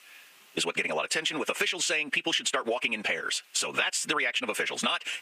is what getting a lot of attention with officials saying people should start walking in pairs so that's the reaction of officials not